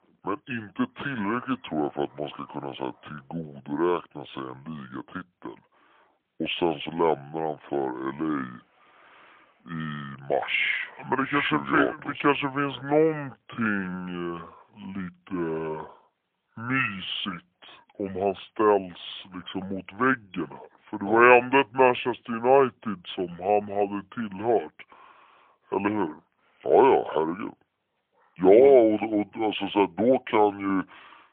men inte tillräckligt tror jag för att man ska kunna säga tillgodoräkna sig en ligatitel. Och sen så lämnar han för LA, i mars 2018. Men det, kanske fin- det kanske finns någonting lite mysigt om han ställs liksom mot väggen här. För det var ja. ändå ett Manchester United som han hade tillhört. Eller hur? Ja, ja herregud. Ja, och, och alltså, så här, då kan ju